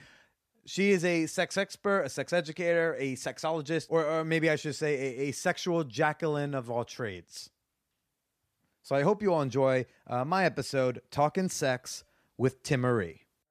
She is a sex expert, a sex educator, a sexologist, or, or maybe I should say a, a sexual Jacqueline of all trades. So I hope you all enjoy uh, my episode, Talking Sex with Tim Marie.